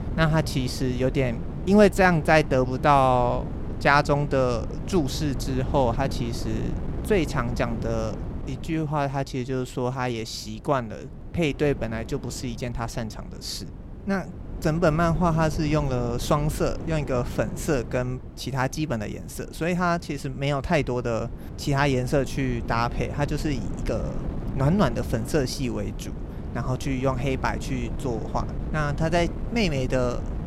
。那他其实有点因为这样，在得不到家中的注视之后，他其实最常讲的。一句话，他其实就是说，他也习惯了配对，本来就不是一件他擅长的事。那整本漫画他是用了双色，用一个粉色跟其他基本的颜色，所以它其实没有太多的其他颜色去搭配，它就是以一个暖暖的粉色系为主，然后去用黑白去作画。那他在妹妹的